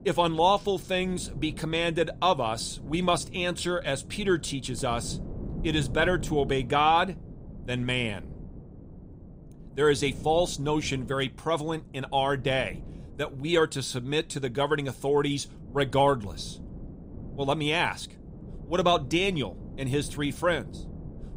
if unlawful things be commanded of us, we must answer as Peter teaches us it is better to obey God than man. There is a false notion very prevalent in our day that we are to submit to the governing authorities regardless. Well, let me ask what about Daniel and his three friends?